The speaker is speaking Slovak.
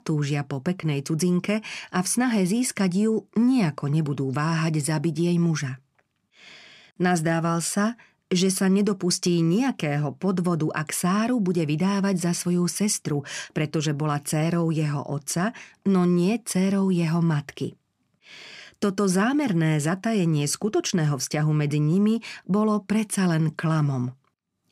po peknej cudzinke a v snahe získať ju nejako nebudú váhať zabiť jej muža. Nazdával sa, že sa nedopustí nejakého podvodu, ak Sáru bude vydávať za svoju sestru, pretože bola cérou jeho otca, no nie cérou jeho matky. Toto zámerné zatajenie skutočného vzťahu medzi nimi bolo preca len klamom.